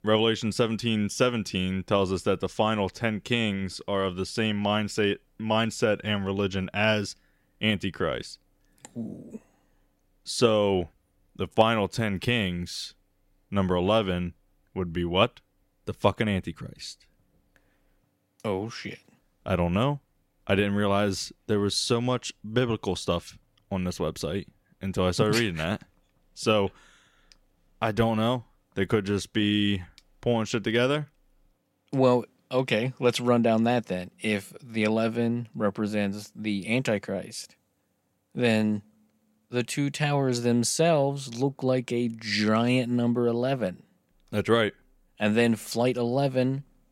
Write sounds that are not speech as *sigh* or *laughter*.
Revelation seventeen seventeen tells us that the final ten kings are of the same mindset, mindset and religion as Antichrist. Ooh. So, the final ten kings, number eleven, would be what? The fucking Antichrist. Oh shit! I don't know. I didn't realize there was so much biblical stuff on this website until I started reading *laughs* that. So I don't know. They could just be pulling shit together. Well, okay. Let's run down that then. If the 11 represents the Antichrist, then the two towers themselves look like a giant number 11. That's right. And then Flight 11